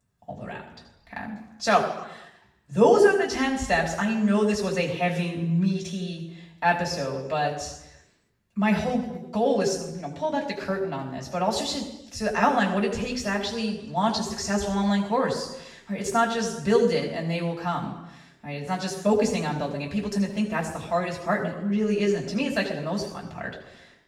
all around. Okay. So, those are the 10 steps. I know this was a heavy meaty episode, but my whole goal is to, you know, pull back the curtain on this, but also to to outline what it takes to actually launch a successful online course All right, it's not just build it and they will come All right, it's not just focusing on building it people tend to think that's the hardest part and it really isn't to me it's actually the most fun part